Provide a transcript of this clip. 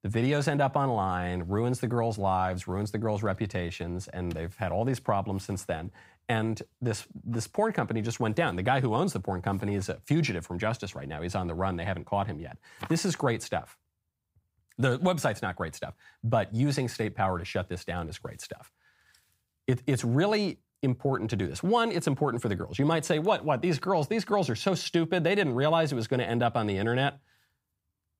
The videos end up online, ruins the girls' lives, ruins the girls' reputations, and they've had all these problems since then. And this, this porn company just went down. The guy who owns the porn company is a fugitive from justice right now. He's on the run. They haven't caught him yet. This is great stuff. The website's not great stuff, but using state power to shut this down is great stuff. It, it's really important to do this. One, it's important for the girls. You might say, what? What? These girls? These girls are so stupid. They didn't realize it was going to end up on the internet.